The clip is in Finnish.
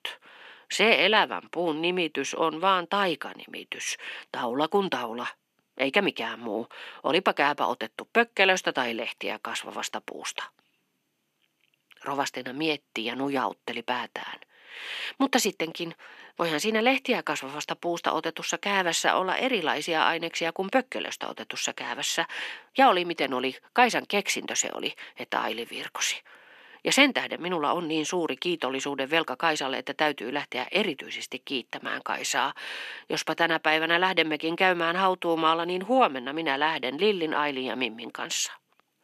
Se elävän puun nimitys on vaan taikanimitys, taula kun taula, eikä mikään muu. Olipa kääpä otettu pökkelöstä tai lehtiä kasvavasta puusta. Rovastena mietti ja nujautteli päätään. Mutta sittenkin, voihan siinä lehtiä kasvavasta puusta otetussa käävässä olla erilaisia aineksia kuin pökkelöstä otetussa käävässä. Ja oli miten oli, Kaisan keksintö se oli, että Aili virkosi. Ja sen tähden minulla on niin suuri kiitollisuuden velka Kaisalle, että täytyy lähteä erityisesti kiittämään Kaisaa. Jospa tänä päivänä lähdemmekin käymään hautuumaalla, niin huomenna minä lähden Lillin, Ailin ja Mimmin kanssa.